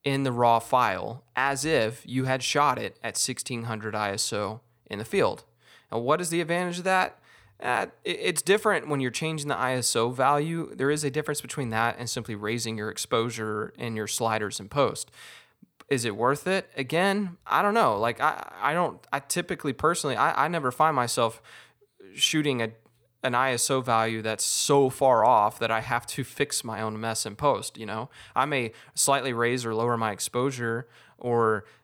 in the raw file as if you had shot it at 1600 ISO in the field. And what is the advantage of that? Uh, it's different when you're changing the iso value there is a difference between that and simply raising your exposure in your sliders and post is it worth it again i don't know like i, I don't i typically personally I, I never find myself shooting a an iso value that's so far off that i have to fix my own mess in post you know i may slightly raise or lower my exposure or